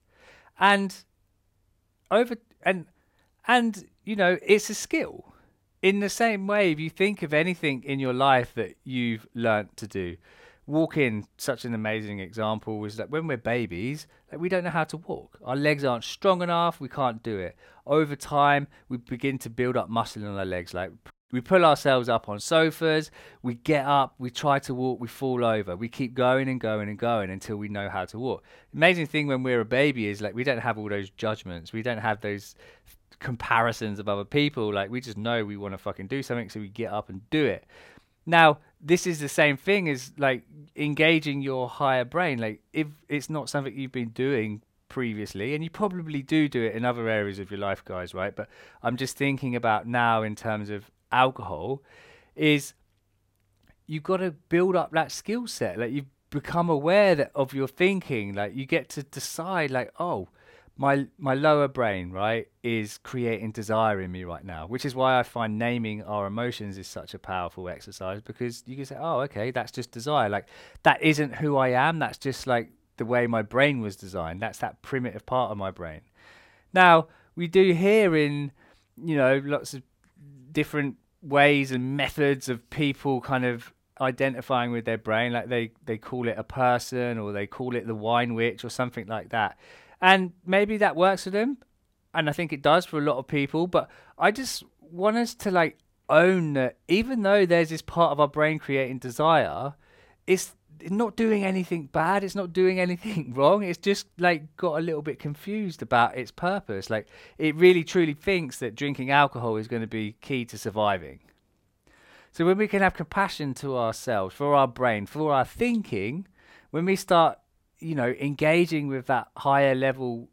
and over and and you know, it's a skill. In the same way, if you think of anything in your life that you've learned to do, walking such an amazing example is that when we're babies, like, we don't know how to walk. Our legs aren't strong enough. We can't do it. Over time, we begin to build up muscle in our legs, like we pull ourselves up on sofas, we get up, we try to walk, we fall over, we keep going and going and going until we know how to walk. The amazing thing when we're a baby is like we don't have all those judgments, we don't have those comparisons of other people, like we just know we want to fucking do something, so we get up and do it. now, this is the same thing as like engaging your higher brain, like if it's not something you've been doing previously, and you probably do do it in other areas of your life, guys, right? but i'm just thinking about now in terms of alcohol, is you've got to build up that skill set, like, you've become aware that of your thinking, like, you get to decide, like, oh, my, my lower brain, right, is creating desire in me right now, which is why I find naming our emotions is such a powerful exercise, because you can say, oh, okay, that's just desire, like, that isn't who I am, that's just, like, the way my brain was designed, that's that primitive part of my brain. Now, we do hear in, you know, lots of different Ways and methods of people kind of identifying with their brain like they they call it a person or they call it the wine witch or something like that, and maybe that works for them, and I think it does for a lot of people, but I just want us to like own that even though there's this part of our brain creating desire it's it's not doing anything bad it's not doing anything wrong it's just like got a little bit confused about its purpose like it really truly thinks that drinking alcohol is going to be key to surviving so when we can have compassion to ourselves for our brain for our thinking when we start you know engaging with that higher level